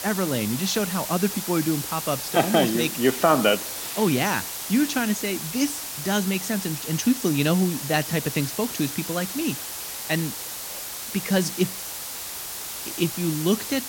everlane you just showed how other people are doing pop up stuff. you found that oh yeah you're trying to say this does make sense and, and truthfully you know who that type of thing spoke to is people like me and because if if you looked at